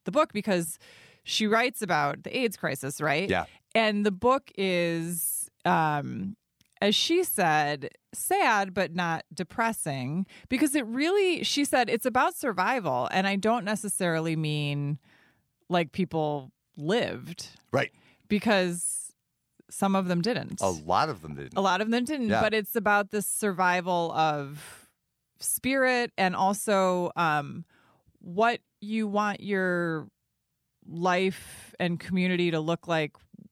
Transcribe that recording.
the book because she writes about the AIDS crisis, right? Yeah. And the book is, um, as she said, sad but not depressing because it really. She said it's about survival, and I don't necessarily mean like people lived, right? Because some of them didn't. A lot of them didn't. A lot of them didn't. Yeah. But it's about the survival of. Spirit and also um, what you want your life and community to look like